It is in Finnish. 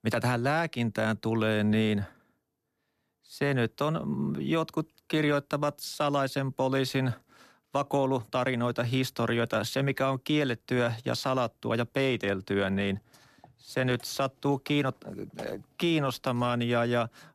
Mitä tähän lääkintään tulee, niin se nyt on, jotkut kirjoittavat salaisen poliisin vakoulutarinoita, historioita, se mikä on kiellettyä ja salattua ja peiteltyä, niin se nyt sattuu kiinnostamaan ja